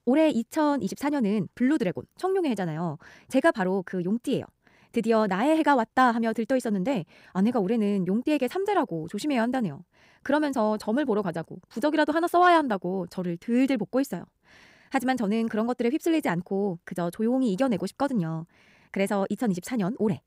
올해 2024년은 블루 드래곤 청룡의 해잖아요. 제가 바로 그 용띠예요. 드디어 나의 해가 왔다 하며 들떠 있었는데 아내가 올해는 용띠에게 삼재라고 조심해야 한다네요. 그러면서 점을 보러 가자고 부적이라도 하나 써와야 한다고 저를 들들 볶고 있어요. 하지만 저는 그런 것들에 휩쓸리지 않고 그저 조용히 이겨내고 싶거든요. 그래서 2024년 올해